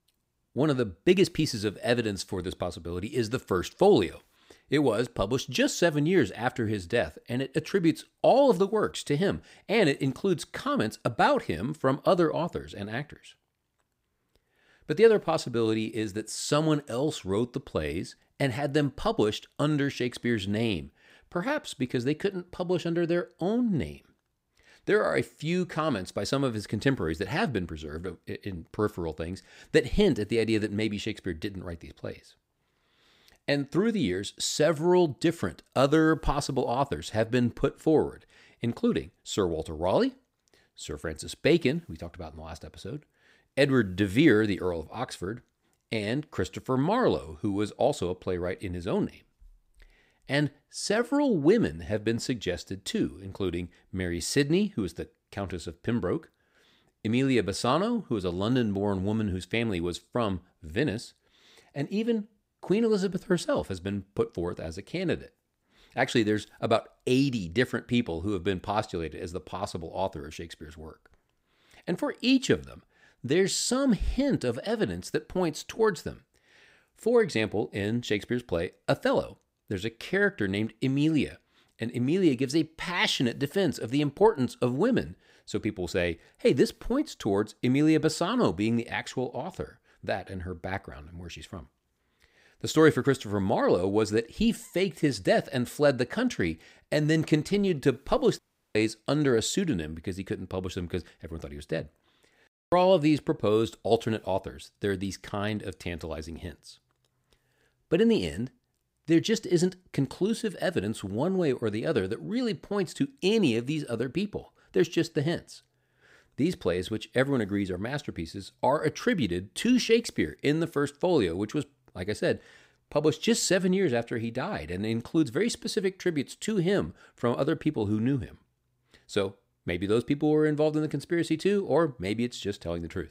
One of the biggest pieces of evidence for this possibility is the first folio. It was published just seven years after his death, and it attributes all of the works to him, and it includes comments about him from other authors and actors. But the other possibility is that someone else wrote the plays and had them published under Shakespeare's name, perhaps because they couldn't publish under their own name. There are a few comments by some of his contemporaries that have been preserved in peripheral things that hint at the idea that maybe Shakespeare didn't write these plays. And through the years, several different other possible authors have been put forward, including Sir Walter Raleigh, Sir Francis Bacon, who we talked about in the last episode, Edward De Vere, the Earl of Oxford, and Christopher Marlowe, who was also a playwright in his own name. And several women have been suggested too, including Mary Sidney, who is the Countess of Pembroke, Emilia Bassano, who was a London born woman whose family was from Venice, and even queen elizabeth herself has been put forth as a candidate actually there's about 80 different people who have been postulated as the possible author of shakespeare's work and for each of them there's some hint of evidence that points towards them for example in shakespeare's play othello there's a character named emilia and emilia gives a passionate defense of the importance of women so people say hey this points towards emilia bassano being the actual author that and her background and where she's from the story for Christopher Marlowe was that he faked his death and fled the country and then continued to publish these plays under a pseudonym because he couldn't publish them because everyone thought he was dead. For all of these proposed alternate authors, there are these kind of tantalizing hints. But in the end, there just isn't conclusive evidence one way or the other that really points to any of these other people. There's just the hints. These plays, which everyone agrees are masterpieces, are attributed to Shakespeare in the first folio, which was. Like I said, published just seven years after he died and includes very specific tributes to him from other people who knew him. So maybe those people were involved in the conspiracy too, or maybe it's just telling the